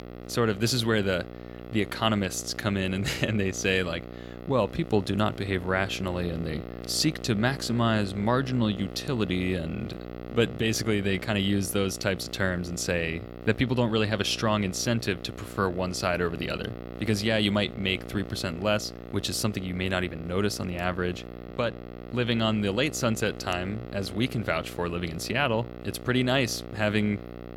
sort of this is where the the economists come in and, and they say like, well, people do not behave rationally and they seek to maximize marginal utility and but basically they kind of use those types of terms and say that people don't really have a strong incentive to prefer one side over the other because yeah, you might make three percent less, which is something you may not even notice on the average, but. Living on the late sunset time, as we can vouch for living in seattle it's pretty nice having